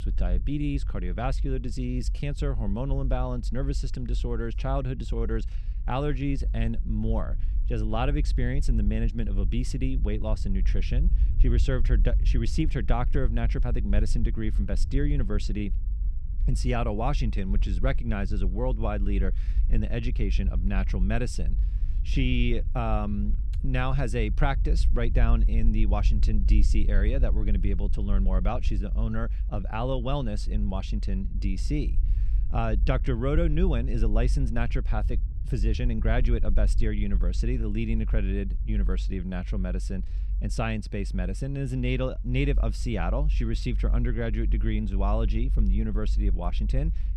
with diabetes, cardiovascular disease, cancer, hormonal imbalance, nervous system disorders, childhood disorders, allergies, and more. She has a lot of experience in the management of obesity, weight loss, and nutrition. She received her doctor of naturopathic medicine degree from Bastyr University in Seattle, Washington, which is recognized as a worldwide leader in the education of natural medicine. She um, now has a practice right down in the Washington, D.C. area that we're going to be able to learn more about. She's the owner of Allo Wellness in Washington, D.C. Uh, Dr. Rhoda Newen is a licensed naturopathic physician and graduate of Bastyr University, the leading accredited university of natural medicine and science-based medicine, and is a natal, native of Seattle. She received her undergraduate degree in zoology from the University of Washington